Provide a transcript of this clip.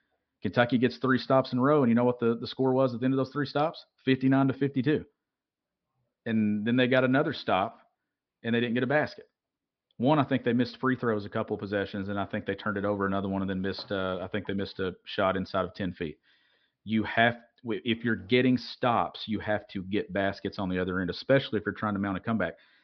Kentucky gets three stops in a row and you know what the the score was at the end of those three stops? 59 to 52. And then they got another stop and they didn't get a basket. One, I think they missed free throws a couple of possessions, and I think they turned it over another one, and then missed. Uh, I think they missed a shot inside of ten feet. You have, if you're getting stops, you have to get baskets on the other end, especially if you're trying to mount a comeback.